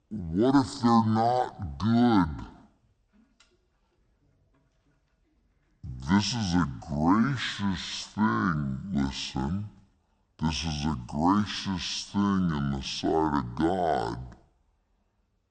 what if they're not good? This is a gracious thing, listen. This is a gracious thing in the sight of God